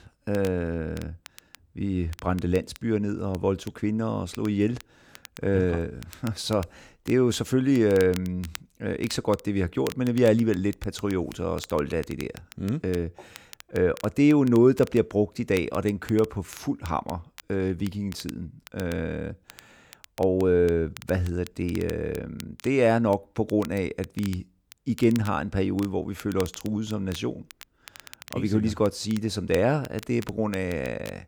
Øh, vi brændte landsbyer ned og voldtog kvinder og slog ihjel. Okay. Æ, så det er jo selvfølgelig øh, øh, ikke så godt, det vi har gjort, men vi er alligevel lidt patrioter og stolte af det der. Mm. Æ, øh, og det er jo noget, der bliver brugt i dag, og den kører på fuld hammer øh, vikingetiden. tiden Og øh, hvad hedder det? Øh, det er nok på grund af, at vi igen har en periode, hvor vi føler os truet som nation. Og vi kan jo lige så godt sige det, som det er, at det er på grund af